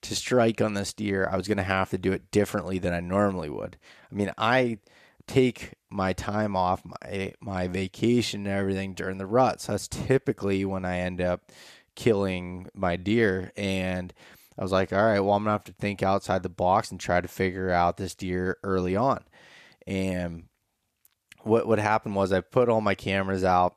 to strike on this deer i was going to have to do it differently than i normally would i mean i take my time off my, my vacation and everything during the rut so that's typically when i end up killing my deer and i was like all right well i'm going to have to think outside the box and try to figure out this deer early on and what would happen was I put all my cameras out